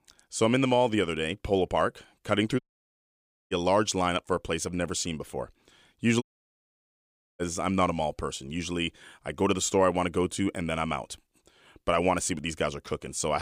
So I'm in the mall the other day, Polo Park, cutting through see a large lineup for a place I've never seen before. Usually because I'm not a mall person. Usually I go to the store I want to go to and then I'm out. But I want to see what these guys are cooking. So I